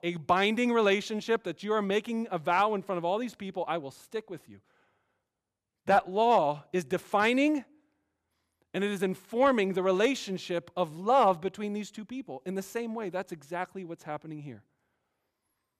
a binding relationship that you are making a vow in front of all these people, I will stick with you. That law is defining and it is informing the relationship of love between these two people. In the same way, that's exactly what's happening here.